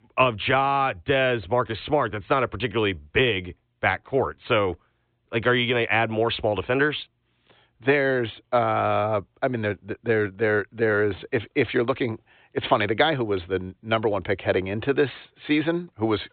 of Ja Dez Marcus Smart, that's not a particularly big backcourt. So, like, are you going to add more small defenders? There's, uh, I mean, there, there, there, there is. If if you're looking, it's funny. The guy who was the number one pick heading into this season, who was